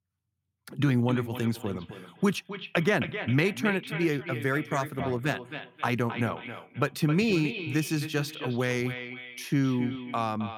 Doing wonderful things for them, which again, may turn it to be a, a very profitable yeah. event. I don't know. But to me, this is just a way to um,